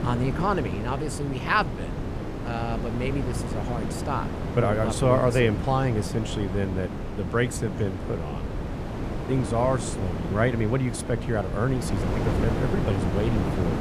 On the economy, and obviously we have been, uh, but maybe this is a hard stop. But know, are, so, are it. they implying essentially then that the brakes have been put on? Things are slowing, right? I mean, what do you expect here out of earnings season? I think that's what everybody's waiting for.